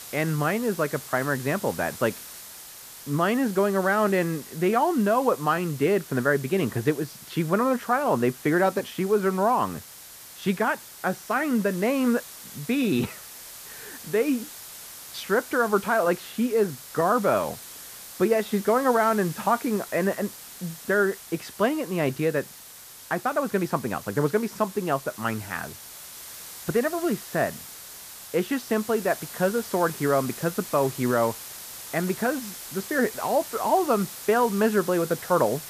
And mine is like a primer example of that. It's like. Mine is going around and they all know what mine did from the very beginning because it was she went on a trial and they figured out that she was in wrong. She got assigned the name B. they stripped her of her title. Like she is Garbo. But yeah, she's going around and talking and and they're explaining it in the idea that I thought it was going to be something else. Like there was going to be something else that mine has. But they never really said. It's just simply that because the sword hero and because the bow hero. And because the spirit, all all of them failed miserably with the turtle,